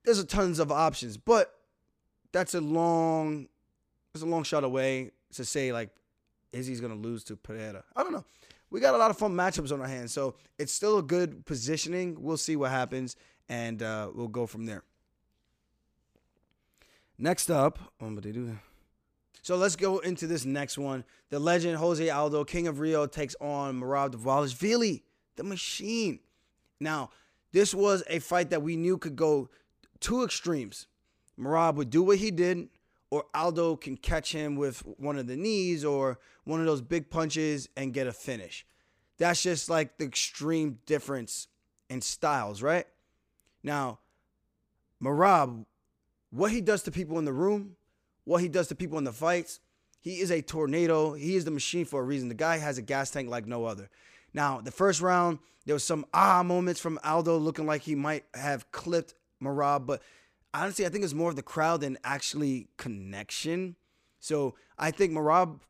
There's a tons of options, but that's a long, it's a long shot away to say like Izzy's gonna lose to Pereira. I don't know. We got a lot of fun matchups on our hands, so it's still a good positioning. We'll see what happens, and uh, we'll go from there. Next up, oh, what did they do? So let's go into this next one. The legend Jose Aldo, King of Rio, takes on Marab DeValez. Vili, the machine. Now, this was a fight that we knew could go two extremes. Marab would do what he did or Aldo can catch him with one of the knees or one of those big punches and get a finish. That's just like the extreme difference in styles, right? Now, Marab, what he does to people in the room. What he does to people in the fights, he is a tornado. He is the machine for a reason. The guy has a gas tank like no other. Now, the first round, there was some ah moments from Aldo looking like he might have clipped Marab. But honestly, I think it's more of the crowd than actually connection. So I think Marab in